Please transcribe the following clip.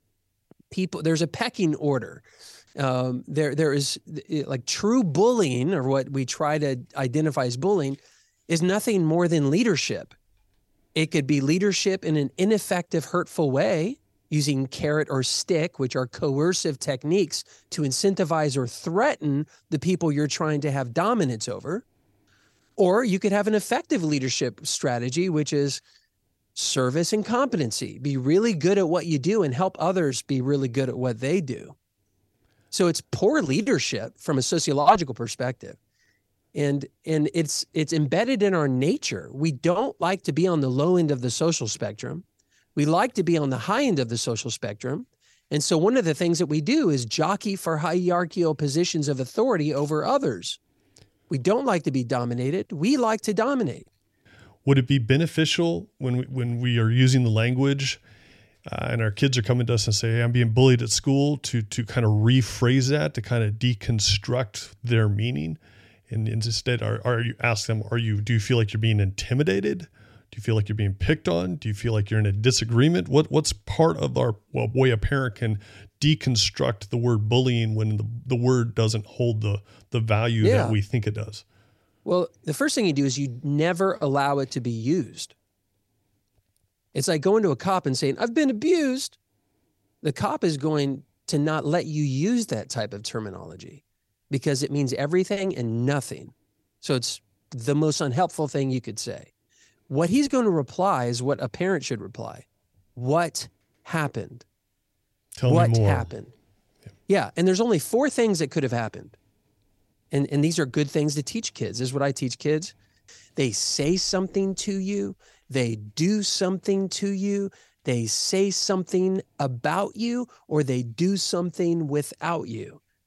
people there's a pecking order um there there is like true bullying or what we try to identify as bullying is nothing more than leadership it could be leadership in an ineffective hurtful way using carrot or stick which are coercive techniques to incentivize or threaten the people you're trying to have dominance over or you could have an effective leadership strategy which is service and competency be really good at what you do and help others be really good at what they do so, it's poor leadership from a sociological perspective. And, and it's, it's embedded in our nature. We don't like to be on the low end of the social spectrum. We like to be on the high end of the social spectrum. And so, one of the things that we do is jockey for hierarchical positions of authority over others. We don't like to be dominated. We like to dominate. Would it be beneficial when we, when we are using the language? Uh, and our kids are coming to us and say hey i'm being bullied at school to, to kind of rephrase that to kind of deconstruct their meaning and, and instead are, are you ask them are you do you feel like you're being intimidated do you feel like you're being picked on do you feel like you're in a disagreement what, what's part of our well boy a parent can deconstruct the word bullying when the, the word doesn't hold the, the value yeah. that we think it does well the first thing you do is you never allow it to be used it's like going to a cop and saying i've been abused the cop is going to not let you use that type of terminology because it means everything and nothing so it's the most unhelpful thing you could say what he's going to reply is what a parent should reply what happened Tell what me more. happened yeah. yeah and there's only four things that could have happened and and these are good things to teach kids This is what i teach kids they say something to you they do something to you, they say something about you, or they do something without you.